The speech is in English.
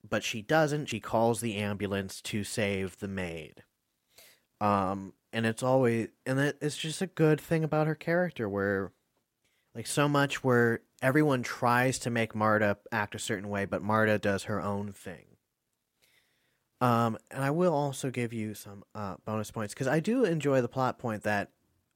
But she doesn't. She calls the ambulance to save the maid um and it's always and it, it's just a good thing about her character where like so much where everyone tries to make marta act a certain way but marta does her own thing um and i will also give you some uh bonus points because i do enjoy the plot point that